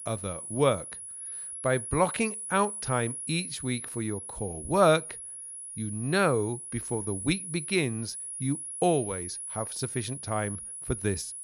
other work. By blocking out time each week for your core work, you know before the week begins you always have sufficient time for this